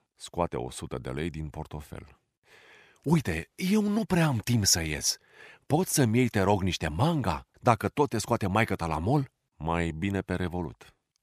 Scoate o sută de lei din portofel. Uite, eu nu prea am timp să ies. Poți să-mi iei, te rog, niște manga? Dacă tot te scoate maică ta la mol? Mai bine pe revolut.